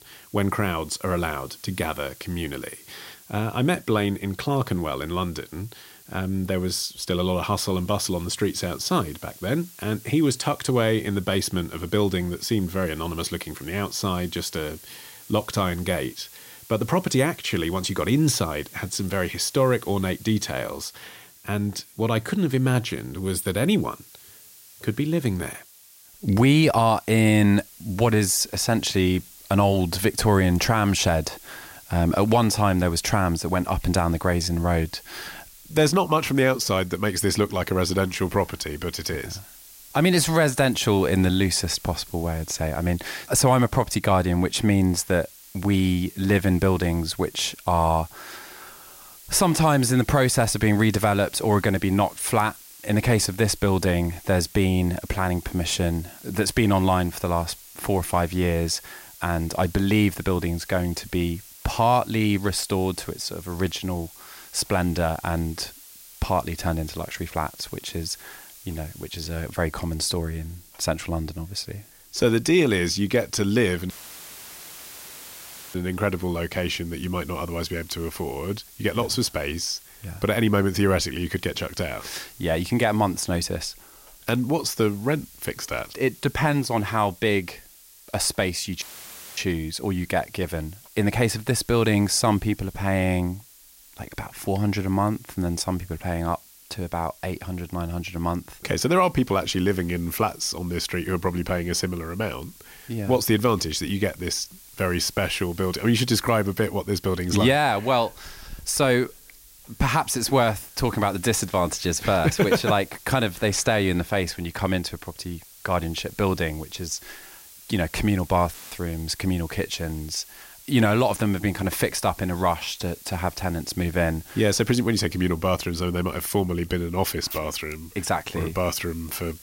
when crowds are allowed to gather communally. Uh, I met Blaine in Clerkenwell in London. Um, there was still a lot of hustle and bustle on the streets outside back then. And he was tucked away in the basement of a building that seemed very anonymous looking from the outside, just a locked iron gate but the property actually once you got inside had some very historic ornate details and what i couldn't have imagined was that anyone could be living there we are in what is essentially an old victorian tram shed um, at one time there was trams that went up and down the grazing road there's not much from the outside that makes this look like a residential property but it is yeah. I mean it's residential in the loosest possible way, I'd say. I mean so I'm a property guardian, which means that we live in buildings which are sometimes in the process of being redeveloped or are gonna be knocked flat. In the case of this building, there's been a planning permission that's been online for the last four or five years and I believe the building's going to be partly restored to its sort of original splendor and partly turned into luxury flats, which is you know which is a very common story in central london obviously so the deal is you get to live in an incredible location that you might not otherwise be able to afford you get lots yeah. of space yeah. but at any moment theoretically you could get chucked out yeah you can get a month's notice and what's the rent fixed at it depends on how big a space you choose or you get given in the case of this building some people are paying like about 400 a month and then some people are paying up to about 800 900 a month okay so there are people actually living in flats on this street who are probably paying a similar amount yeah. what's the advantage that you get this very special building I mean, you should describe a bit what this building's like yeah well so perhaps it's worth talking about the disadvantages first which are like kind of they stare you in the face when you come into a property guardianship building which is you know communal bathrooms communal kitchens you know, a lot of them have been kind of fixed up in a rush to, to have tenants move in. Yeah. So, when you say communal bathrooms, they might have formerly been an office bathroom, exactly, or a bathroom for